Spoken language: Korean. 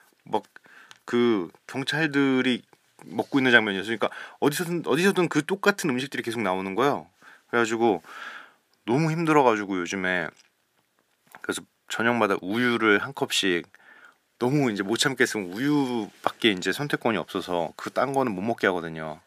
막그 경찰들이 먹고 있는 장면이었으니까 어디서든 어디서든 그 똑같은 음식들이 계속 나오는 거예요. 그래가지고 너무 힘들어가지고 요즘에 그래서 저녁마다 우유를 한 컵씩 너무 이제 못 참겠으면 우유밖에 이제 선택권이 없어서 그딴 거는 못 먹게 하거든요.